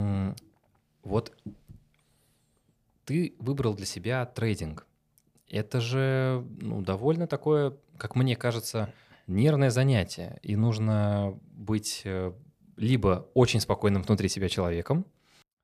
вот ты выбрал для себя трейдинг. Это же ну, довольно такое, как мне кажется, нервное занятие, и нужно быть либо очень спокойным внутри себя человеком,